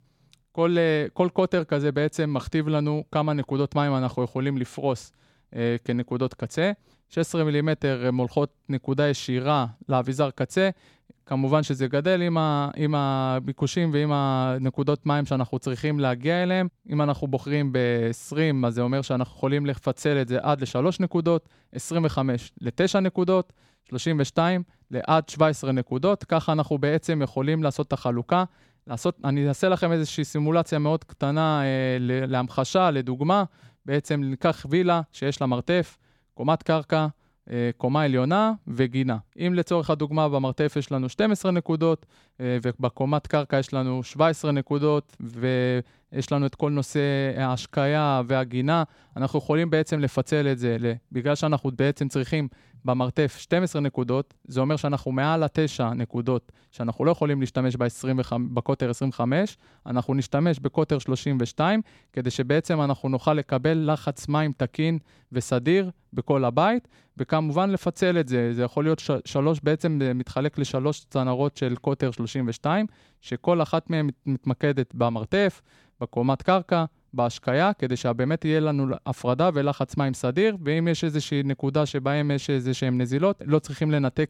ו-40. כל קוטר כזה בעצם מכתיב לנו כמה נקודות מים אנחנו יכולים לפרוס. כנקודות קצה. 16 מילימטר מולכות נקודה ישירה לאביזר קצה. כמובן שזה גדל עם הביקושים ועם הנקודות מים שאנחנו צריכים להגיע אליהם. אם אנחנו בוחרים ב-20, אז זה אומר שאנחנו יכולים לפצל את זה עד ל-3 נקודות, 25 ל-9 נקודות, 32 לעד 17 נקודות. ככה אנחנו בעצם יכולים לעשות את החלוקה. לעשות, אני אעשה לכם איזושהי סימולציה מאוד קטנה uh, להמחשה, לדוגמה. בעצם ניקח וילה שיש לה מרתף, קומת קרקע, קומה עליונה וגינה. אם לצורך הדוגמה במרתף יש לנו 12 נקודות ובקומת קרקע יש לנו 17 נקודות ויש לנו את כל נושא ההשקיה והגינה, אנחנו יכולים בעצם לפצל את זה, בגלל שאנחנו בעצם צריכים... במרתף 12 נקודות, זה אומר שאנחנו מעל ה-9 נקודות שאנחנו לא יכולים להשתמש ב 25, בקוטר 25 אנחנו נשתמש ב 32, כדי שבעצם אנחנו נוכל לקבל לחץ מים תקין וסדיר בכל הבית, וכמובן לפצל את זה, זה יכול להיות ש- שלוש בעצם מתחלק לשלוש צנרות של coder 32, שכל אחת מהן מתמקדת במרתף, בקומת קרקע. בהשקיה כדי שבאמת יהיה לנו הפרדה ולחץ מים סדיר ואם יש איזושהי נקודה שבהם יש איזה שהם נזילות לא צריכים